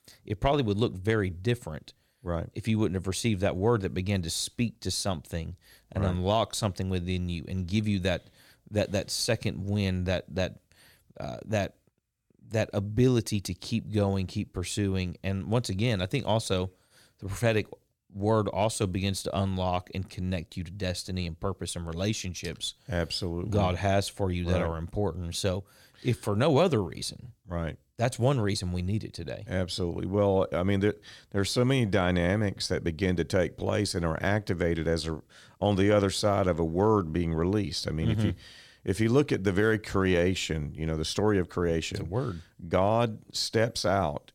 it probably would look very different right if you wouldn't have received that word that began to speak to something and right. unlock something within you and give you that that that second wind that that uh, that that ability to keep going, keep pursuing, and once again, I think also the prophetic word also begins to unlock and connect you to destiny and purpose and relationships. Absolutely, God has for you right. that are important. So, if for no other reason, right, that's one reason we need it today. Absolutely. Well, I mean, there, there are so many dynamics that begin to take place and are activated as a, on the other side of a word being released. I mean, mm-hmm. if you if you look at the very creation you know the story of creation word. god steps out